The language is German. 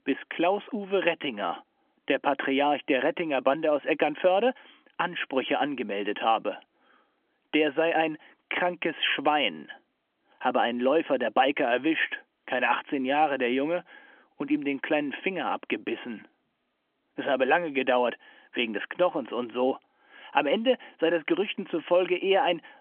bis Klaus Uwe Rettinger, der Patriarch der Rettinger Bande aus Eckernförde, Ansprüche angemeldet habe. Der sei ein krankes Schwein, habe einen Läufer der Biker erwischt, keine 18 Jahre der Junge, und ihm den kleinen Finger abgebissen. Es habe lange gedauert, Wegen des Knochens und so. Am Ende sei das Gerüchten zufolge eher ein